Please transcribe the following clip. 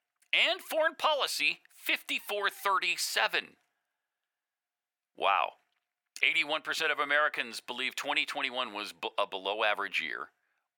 and foreign policy 54.37 wow 81% of americans believe 2021 was b- a below-average year